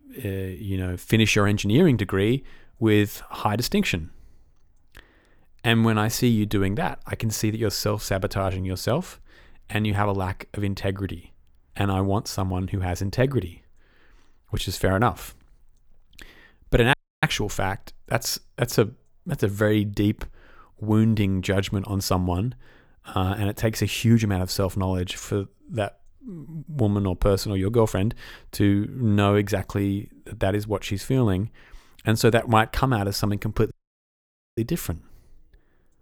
uh, you know finish your engineering degree with high distinction and when I see you doing that, I can see that you're self sabotaging yourself and you have a lack of integrity. And I want someone who has integrity, which is fair enough. But in actual fact, that's, that's, a, that's a very deep, wounding judgment on someone. Uh, and it takes a huge amount of self knowledge for that woman or person or your girlfriend to know exactly that, that is what she's feeling. And so that might come out as something completely different.